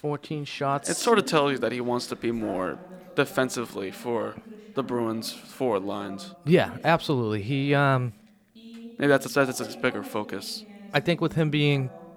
shots. It sort of tells you that he wants to be more defensively for the Bruins' forward lines. Yeah, absolutely. He. um Maybe that's a that's a bigger focus. I think with him being